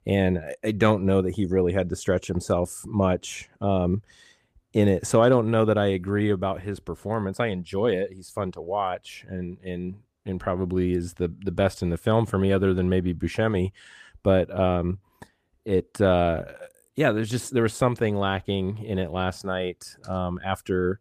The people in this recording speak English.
and I don't know that he really had to stretch himself much um, in it. So I don't know that I agree about his performance. I enjoy it; he's fun to watch, and and, and probably is the, the best in the film for me, other than maybe Buscemi. But um, it, uh, yeah, there's just there was something lacking in it last night. Um, after,